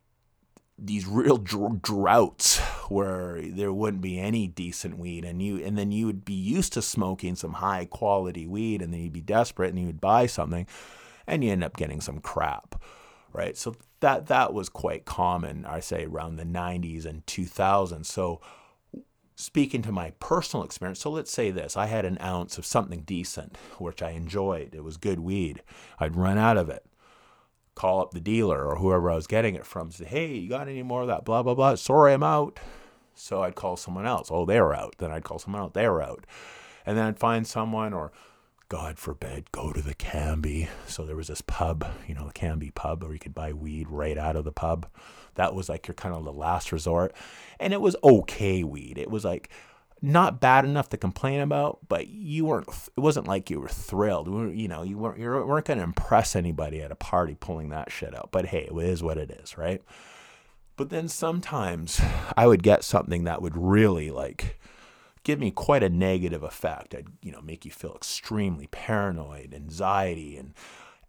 these real dr- droughts where there wouldn't be any decent weed and you and then you would be used to smoking some high quality weed and then you'd be desperate and you would buy something and you end up getting some crap. right? So that that was quite common, I say around the 90s and 2000s. So speaking to my personal experience, so let's say this, I had an ounce of something decent, which I enjoyed. It was good weed. I'd run out of it call up the dealer or whoever i was getting it from say hey you got any more of that blah blah blah sorry i'm out so i'd call someone else oh they're out then i'd call someone else. they're out and then i'd find someone or god forbid go to the canby so there was this pub you know the canby pub where you could buy weed right out of the pub that was like your kind of the last resort and it was okay weed it was like not bad enough to complain about, but you weren't. It wasn't like you were thrilled. You know, you weren't. You weren't going to impress anybody at a party pulling that shit out. But hey, it is what it is, right? But then sometimes I would get something that would really like give me quite a negative effect. I'd you know make you feel extremely paranoid, anxiety, and